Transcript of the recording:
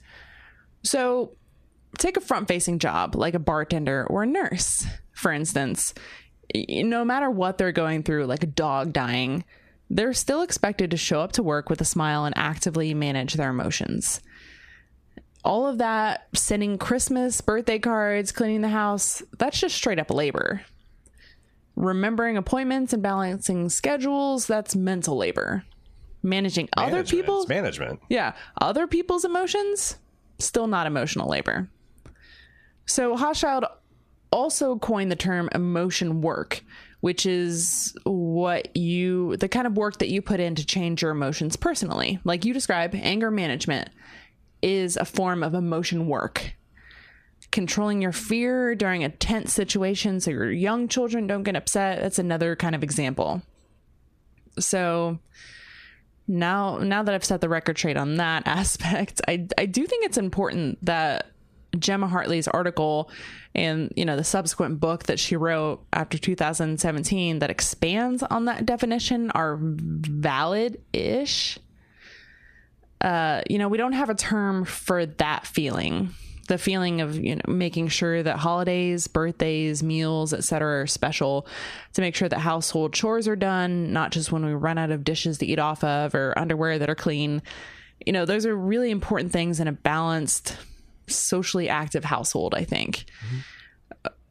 So take a front facing job like a bartender or a nurse for instance no matter what they're going through like a dog dying they're still expected to show up to work with a smile and actively manage their emotions all of that sending christmas birthday cards cleaning the house that's just straight up labor remembering appointments and balancing schedules that's mental labor managing management. other people's management yeah other people's emotions still not emotional labor so household also coined the term emotion work which is what you the kind of work that you put in to change your emotions personally like you describe anger management is a form of emotion work controlling your fear during a tense situation so your young children don't get upset that's another kind of example so now now that i've set the record straight on that aspect I, I do think it's important that gemma hartley's article and you know the subsequent book that she wrote after 2017 that expands on that definition are valid-ish uh, you know we don't have a term for that feeling the feeling of you know making sure that holidays birthdays meals et cetera are special to make sure that household chores are done not just when we run out of dishes to eat off of or underwear that are clean you know those are really important things in a balanced socially active household i think